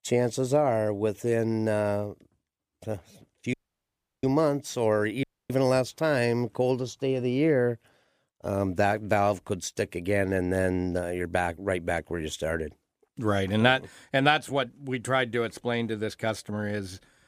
chances are within uh, a few months or even less time, coldest day of the year, um, that valve could stick again, and then uh, you're back right back where you started. Right And that, and that's what we tried to explain to this customer is